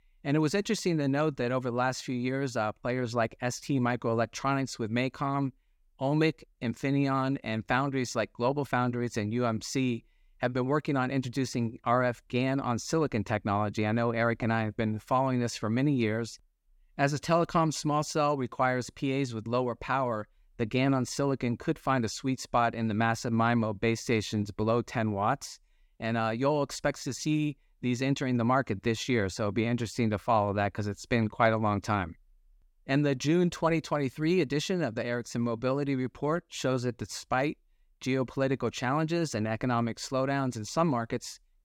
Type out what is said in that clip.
And it was interesting to note that over the last few years, uh, players like ST Microelectronics with MACOM. Omic, Infineon, and foundries like Global Foundries and UMC have been working on introducing RF GAN on silicon technology. I know Eric and I have been following this for many years. As a telecom small cell requires PAs with lower power, the GAN on silicon could find a sweet spot in the massive MIMO base stations below 10 watts. And uh, you'll expect to see these entering the market this year. So it'll be interesting to follow that because it's been quite a long time. And the June 2023 edition of the Ericsson Mobility Report shows that despite geopolitical challenges and economic slowdowns in some markets,